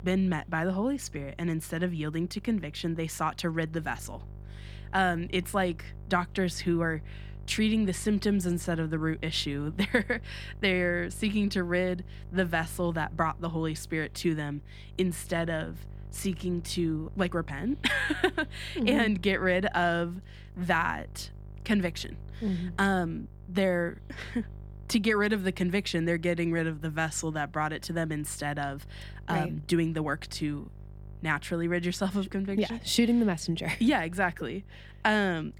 been met by the Holy Spirit, and instead of yielding to conviction, they sought to rid the vessel. Um, it's like doctors who are treating the symptoms instead of the root issue. They're they're seeking to rid the vessel that brought the Holy Spirit to them instead of seeking to like repent mm-hmm. and get rid of that conviction. Mm-hmm. Um, they're. To get rid of the conviction, they're getting rid of the vessel that brought it to them instead of um, right. doing the work to naturally rid yourself of conviction. Yeah, shooting the messenger. Yeah, exactly. Um